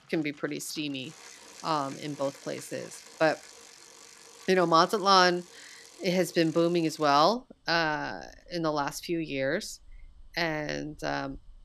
can be pretty steamy um, in both places but you know mazatlan it has been booming as well uh, in the last few years and um,